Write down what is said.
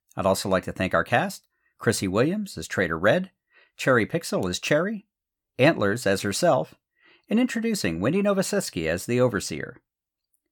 I'd also like to thank our cast Chrissy Williams as Trader Red, Cherry Pixel as Cherry, Antlers as herself, and introducing Wendy Noviceski as the Overseer.